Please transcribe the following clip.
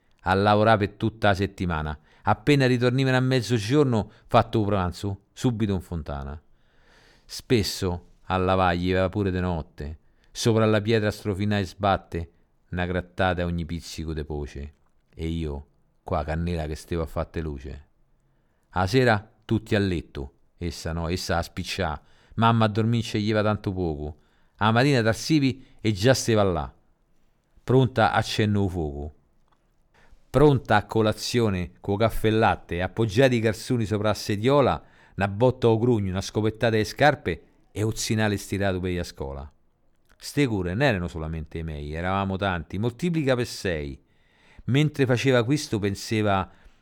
a lavorare per tutta la settimana, appena ritornivano a mezzogiorno, fatto un pranzo, subito in fontana. Spesso, a lavar gli aveva pure di notte, sopra la pietra strofinata e sbatte, una grattata ogni pizzico de poce. E io, qua, cannella che a fatte luce. A sera, tutti a letto, essa no, essa a spiccià, mamma a dormire gli aveva tanto poco. A marina, tarsivi e già stava là, pronta a cenno fuoco. Pronta a colazione, con caffè e latte, appoggiati i calzoni sopra la sediola, una botta o grugno, una scopettata di scarpe. E un stirato per la scuola. Ste cure non erano solamente i miei, eravamo tanti. Moltiplica per sei, mentre faceva questo. pensava